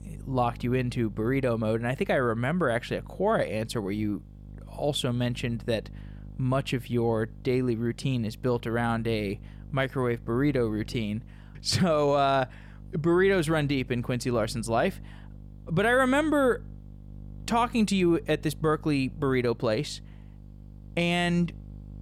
locked you into burrito mode. And I think I remember actually a Quora answer where you also mentioned that much of your daily routine is built around a microwave burrito routine. So, uh, burritos run deep in Quincy Larson's life. But I remember talking to you at this Berkeley burrito place. And